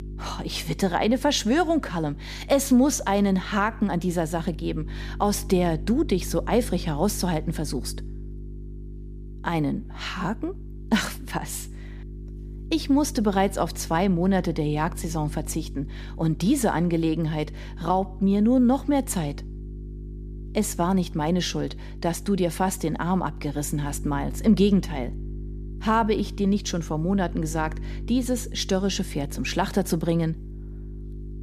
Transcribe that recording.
Oh, ich wittere eine Verschwörung, Callum. Es muss einen Haken an dieser Sache geben, aus der du dich so eifrig herauszuhalten versuchst. Einen Haken? Ach was! Ich musste bereits auf zwei Monate der Jagdsaison verzichten, und diese Angelegenheit raubt mir nur noch mehr Zeit. Es war nicht meine Schuld, dass du dir fast den Arm abgerissen hast, Miles. Im Gegenteil. Habe ich dir nicht schon vor Monaten gesagt, dieses störrische Pferd zum Schlachter zu bringen?